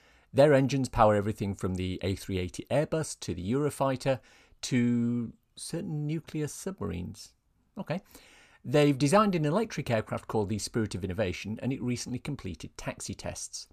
Their engines power everything from the A380 Airbus to the Eurofighter to certain nuclear submarines. Okay. They've designed an electric aircraft called the Spirit of Innovation and it recently completed taxi tests.